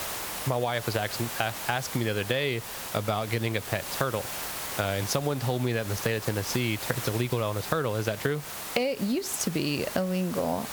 my wife was asking, asking me the other day about getting a pet turtle. Uh, and someone told me that in the state of Tennessee, it's illegal to own a turtle. Is that true? It used to be illegal.